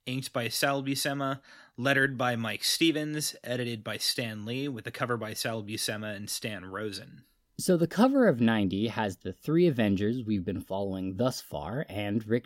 inked by Sal Busema, lettered by Mike Stevens, edited by Stan Lee, with a cover by Sal Busema and Stan Rosen. So, the cover of 90 has the three Avengers we've been following thus far and Rick